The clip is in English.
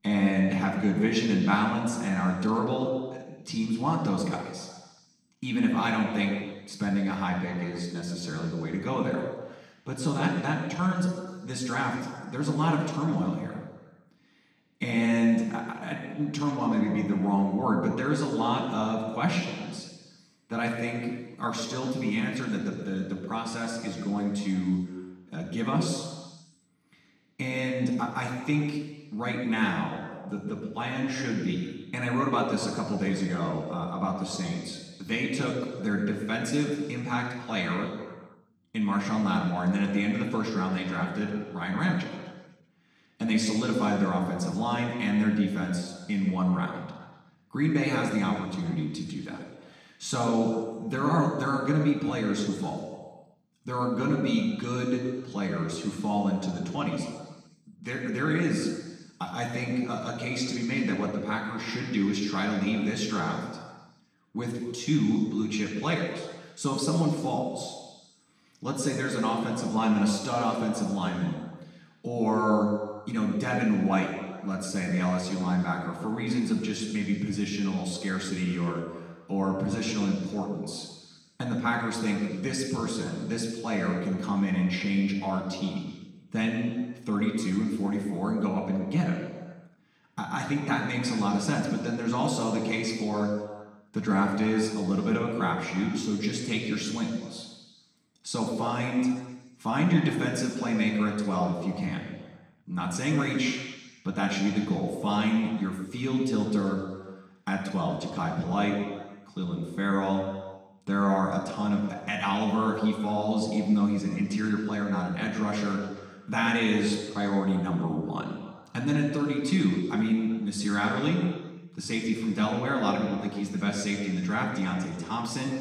and have good vision and balance and are durable, teams want those guys. Even if I don't think spending a high pick is necessarily the way to go there, but so that that turns this draft. There's a lot of turmoil here, and I, I, turmoil may be the wrong word, but there is a lot of questions that I think are still to be answered that the the, the process is going to uh, give us. And I, I think right now the the plan should be, and I wrote about this a couple of days ago uh, about the Saints. They took their defensive impact player in Marshawn Lattimore, and then at the end of the first round, they drafted Ryan Ramchek. and they solidified their offensive line and their defense in one round. Green Bay has the opportunity to do that. So there are there are going to be players who fall. There are going to be good players who fall into the twenties. There, there is, I think, a, a case to be made that what the Packers should do is try to leave this draft with two blue chip players so if someone falls let's say there's an offensive lineman a stud offensive lineman or you know devin white let's say the lsu linebacker for reasons of just maybe positional scarcity or or positional importance and the packers think this person this player can come in and change our team then 32 and 44 and go up and get him i think that makes a lot of sense but then there's also the case for the draft is a little bit of a crapshoot. So just take your swings. So find find your defensive playmaker at twelve if you can. I'm not saying reach, but that should be the goal. Find your field tilter at 12. Jakai Polite, Cleland Farrell. There are a ton of at Oliver, if he falls, even though he's an interior player, not an edge rusher. That is priority number one. And then at 32, I mean Nasir Adderley. The safety from Delaware. A lot of people think he's the best safety in the draft. Deontay Thompson,